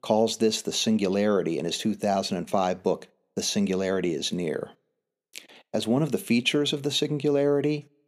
calls this the singularity in his 2005 book, The Singularity Is Near. As one of the features of the singularity,